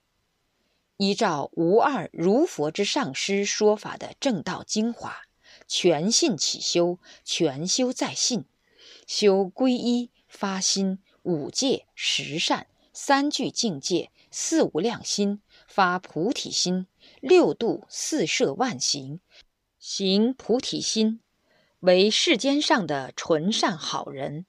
。依照无二如佛之上师说法的正道精华，全信起修，全修在信，修归一发心。五戒十善，三聚境界，四无量心，发菩提心，六度四摄万行，行菩提心，为世间上的纯善好人